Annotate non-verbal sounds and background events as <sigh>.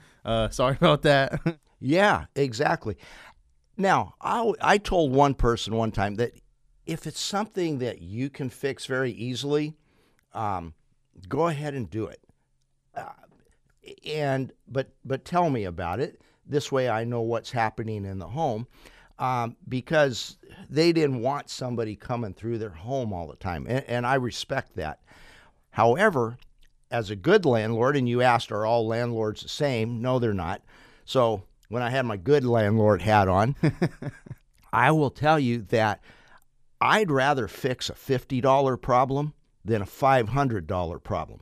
uh, sorry about that yeah exactly now I'll, i told one person one time that if it's something that you can fix very easily um, go ahead and do it uh, and but but tell me about it this way i know what's happening in the home um, because they didn't want somebody coming through their home all the time, and, and I respect that. However, as a good landlord, and you asked, are all landlords the same? No, they're not. So, when I had my good landlord hat on, <laughs> I will tell you that I'd rather fix a fifty-dollar problem than a five hundred-dollar